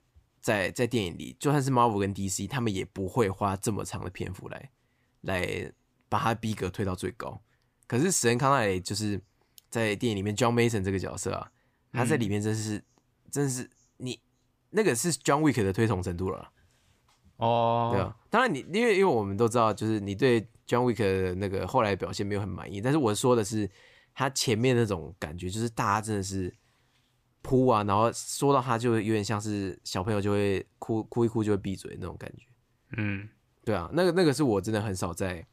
在在电影里，就算是 Marvel 跟 DC，他们也不会花这么长的篇幅来来把他逼格推到最高。可是神康奈就是在电影里面 John Mason 这个角色啊，他在里面真是、嗯、真是你那个是 John Wick 的推崇程度了。哦，对啊，当然你因为因为我们都知道，就是你对 John Wick 的那个后来表现没有很满意，但是我说的是他前面那种感觉，就是大家真的是。哭啊！然后说到他，就有点像是小朋友就会哭，哭一哭就会闭嘴那种感觉。嗯，对啊，那个那个是我真的很少在